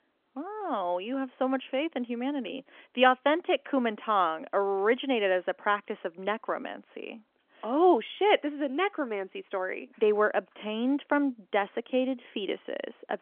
oh you have so much faith in humanity the authentic kumintong originated as a practice of necromancy. Oh shit, this is a necromancy story. They were obtained from desiccated fetuses of